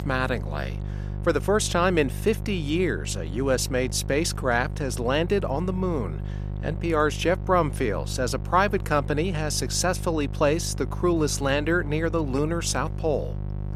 mattingly for the first time in 50 years a us-made spacecraft has landed on the moon NPR's Jeff Brumfield says a private company has successfully placed the crewless lander near the lunar South Pole.